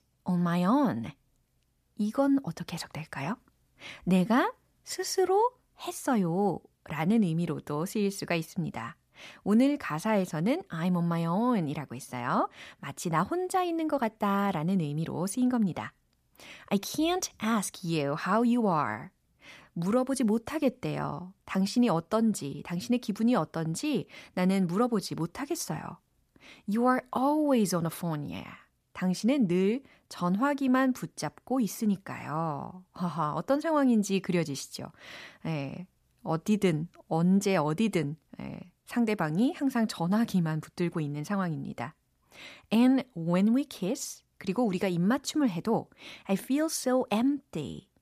on my own. 이건 어떻게 해석될까요? 내가 스스로 했어요. 라는 의미로도 쓰일 수가 있습니다. 오늘 가사에서는 I'm on my own 이라고 했어요. 마치 나 혼자 있는 것 같다 라는 의미로 쓰인 겁니다. I can't ask you how you are. 물어보지 못하겠대요. 당신이 어떤지, 당신의 기분이 어떤지 나는 물어보지 못하겠어요. You are always on a phone, yeah. 당신은 늘 전화기만 붙잡고 있으니까요. 어떤 상황인지 그려지시죠. 예, 어디든, 언제 어디든. 예. 상대방이 항상 전화기만 붙들고 있는 상황입니다. And when we kiss 그리고 우리가 입맞춤을 해도 I feel so empty.